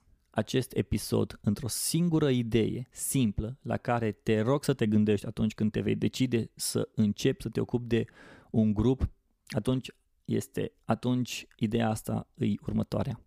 acest episod într-o singură idee simplă la care te rog să te gândești atunci când te vei decide să începi să te ocupi de un grup, atunci este atunci ideea asta îi următoarea.